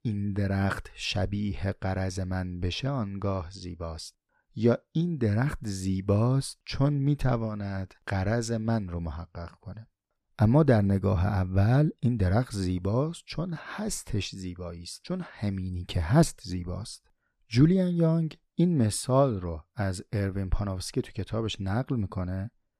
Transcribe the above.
این درخت شبیه قرض من بشه آنگاه زیباست یا این درخت زیباست چون میتواند قرض من رو محقق کنه اما در نگاه اول این درخت زیباست چون هستش زیبایی است چون همینی که هست زیباست جولیان یانگ این مثال رو از اروین پانوفسکی تو کتابش نقل میکنه